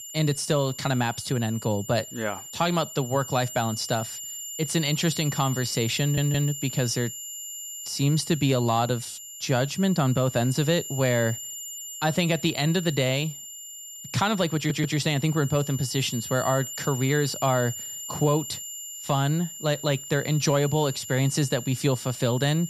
and it still kind of maps to an end goal but yeah talking about the work life balance stuff it's an interesting conversation because there seems to be a lot of judgment on both ends of it where i think at the end of the day kind of like what you're saying i think we're in both in positions where our careers are quote fun like, like they're enjoyable experiences that we feel fulfilled in